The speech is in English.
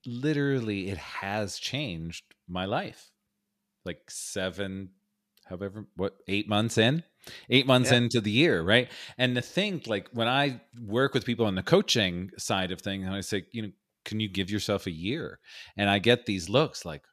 literally, it has changed my life. Like seven, however, what, eight months in, eight months yeah. into the year, right? And the thing, like when I work with people on the coaching side of things, and I say, you know, can you give yourself a year? And I get these looks like